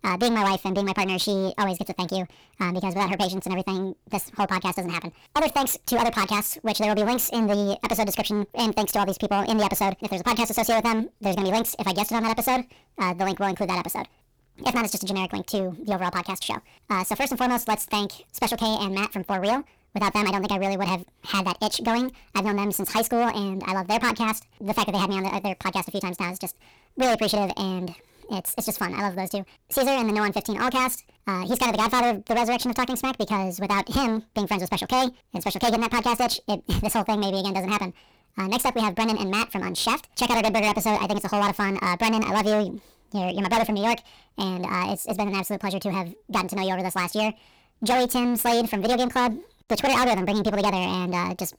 uh, being my wife and being my partner, she always gets a thank you. Uh, because without her patience and everything this whole podcast doesn't happen other thanks to other podcasts which there will be links in the episode description and thanks to all these people in the episode if there's a podcast associated with them there's going to be links if i guessed it on that episode uh, the link will include that episode if not it's just a generic link to the overall podcast show uh, so first and foremost let's thank special k and matt from for real Without them, I don't think I really would have had that itch going. I've known them since high school, and I love their podcast. The fact that they had me on the, their podcast a few times now is just really appreciative, and it's it's just fun. I love those two, Caesar and the Noon Fifteen Allcast. Uh, he's kind of the godfather of the resurrection of talking smack because without him being friends with Special K. And special K getting that podcast itch. It, this whole thing maybe again doesn't happen. Uh, next up, we have Brendan and Matt from Uncheft. Check out our good burger episode. I think it's a whole lot of fun. Uh, Brendan, I love you. You're you're my brother from New York, and uh, it's it's been an absolute pleasure to have gotten to know you over this last year. Joey Tim Slade from Video Game Club. The Twitter algorithm bringing people together and uh, just